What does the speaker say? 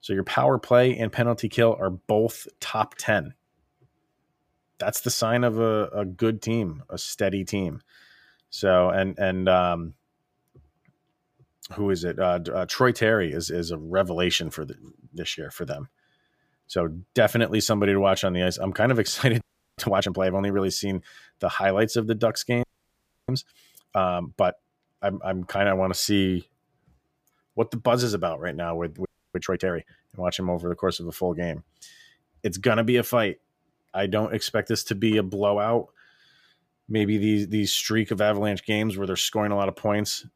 so your power play and penalty kill are both top 10 that's the sign of a, a good team a steady team so and and um who is it uh, uh troy terry is is a revelation for the, this year for them so, definitely somebody to watch on the ice. I'm kind of excited to watch him play. I've only really seen the highlights of the Ducks games, um, but I am kind of want to see what the buzz is about right now with, with Troy Terry and watch him over the course of a full game. It's going to be a fight. I don't expect this to be a blowout. Maybe these, these streak of Avalanche games where they're scoring a lot of points